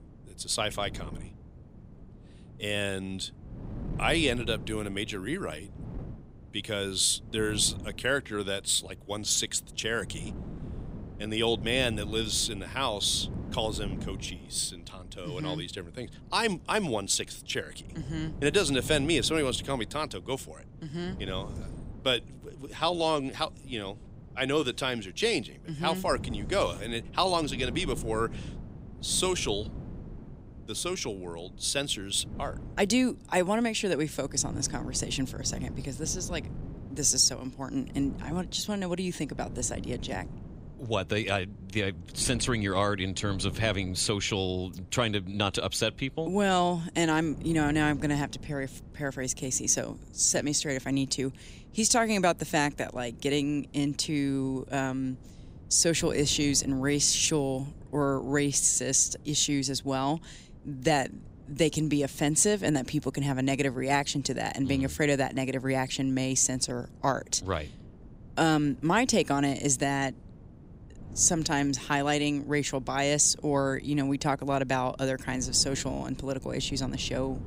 it's a sci-fi comedy and i ended up doing a major rewrite because there's a character that's like one sixth cherokee and the old man that lives in the house calls him Cochise and Tonto mm-hmm. and all these different things. I'm I'm one sixth Cherokee, mm-hmm. and it doesn't offend me if somebody wants to call me Tonto. Go for it, mm-hmm. you know. But how long? How you know? I know the times are changing, but mm-hmm. how far can you go? And how long is it going to be before social, the social world, censors art? I do. I want to make sure that we focus on this conversation for a second because this is like this is so important, and I want just want to know what do you think about this idea, Jack what they are uh, uh, censoring your art in terms of having social trying to not to upset people well and i'm you know now i'm going to have to parap- paraphrase casey so set me straight if i need to he's talking about the fact that like getting into um, social issues and racial or racist issues as well that they can be offensive and that people can have a negative reaction to that and being mm. afraid of that negative reaction may censor art right um, my take on it is that Sometimes highlighting racial bias, or you know, we talk a lot about other kinds of social and political issues on the show